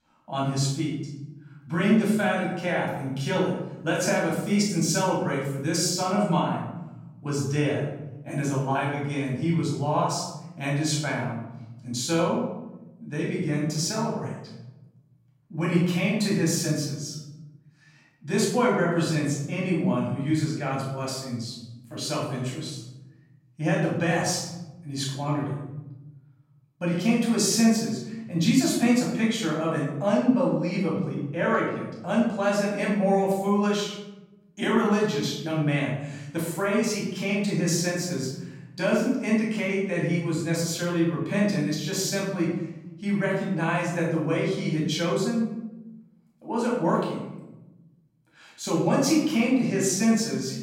on his feet. Bring the fatted calf and kill it. Let's have a feast and celebrate, for this son of mine was dead and is alive again. He was lost and is found. And so they began to celebrate. When he came to his senses, this boy represents anyone who uses God's blessings for self interest. He had the best and he squandered it. But he came to his senses. And Jesus paints a picture of an unbelievably arrogant, unpleasant, immoral, foolish, irreligious young man. The phrase he came to his senses doesn't indicate that he was necessarily repentant, it's just simply he recognized that the way he had chosen it wasn't working. So once he came to his senses,